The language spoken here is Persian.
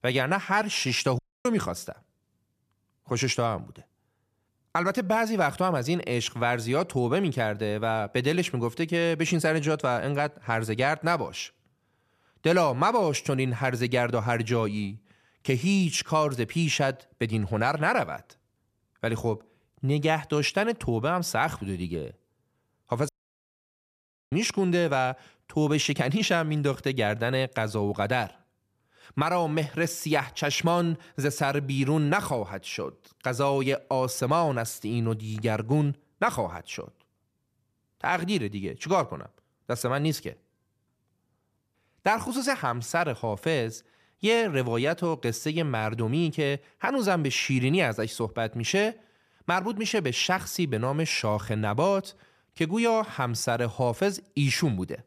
وگرنه هر شش تا هوری رو میخواستم خوشش تا هم بوده البته بعضی وقتها هم از این عشق ورزی ها توبه میکرده و به دلش میگفته که بشین سر جات و انقدر هرزگرد نباش دلا مباش چون این هرز گرد و هر جایی که هیچ کارز پیشت به دین هنر نرود ولی خب نگه داشتن توبه هم سخت بوده دیگه حافظ میشکنده و توبه شکنیش هم مینداخته گردن قضا و قدر مرا مهر سیه چشمان ز سر بیرون نخواهد شد قضای آسمان است این و دیگرگون نخواهد شد تقدیره دیگه چیکار کنم؟ دست من نیست که در خصوص همسر حافظ یه روایت و قصه مردمی که هنوزم به شیرینی ازش صحبت میشه مربوط میشه به شخصی به نام شاخ نبات که گویا همسر حافظ ایشون بوده